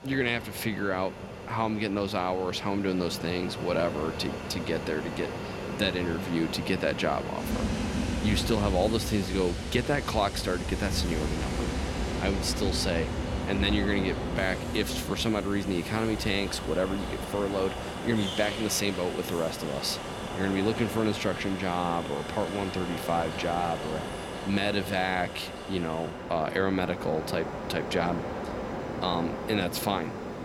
you're going to have to figure out how I'm getting those hours, how I'm doing those things, whatever, to, to get there, to get that interview, to get that job offer. You still have all those things to go get that clock started, get that seniority number, I would still say. And then you're going to get back if for some odd reason, the economy tanks, whatever, you get furloughed, you're going to be back in the same boat with the rest of us. You're going to be looking for an instruction job or a part 135 job or a medevac, you know, uh, aeromedical type type job. Um, and that's fine.